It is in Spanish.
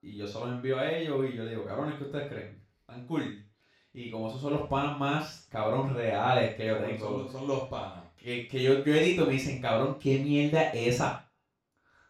Y yo se los envío a ellos y yo le digo, cabrón, que ustedes creen? tan cool. Y como esos son los panas más cabrón reales que yo como tengo. Son los, los panas. Que, que yo, yo edito y me dicen, cabrón, ¿qué mierda esa